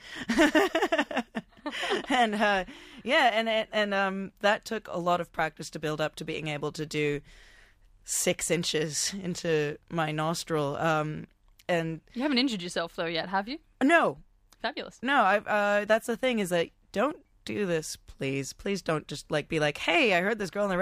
and uh, yeah, and and um, that took a lot of practice to build up to being able to do six inches into my nostril. Um, and you haven't injured yourself though yet, have you? No. Fabulous. No, I uh, that's the thing is that don't do this, please, please don't just like be like, hey, I heard this girl on the